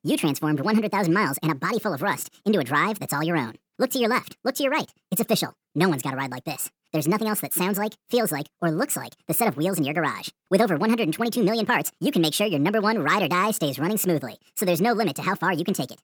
you transformed 100,000 miles and a body full of rust into a drive that's all your own. Look to your left, look to your right. It's official. No one's got a ride like this. There's nothing else that sounds like, feels like, or looks like the set of wheels in your garage. With over 122 million parts, you can make sure your number one ride or die stays running smoothly, so there's no limit to how far you can take it.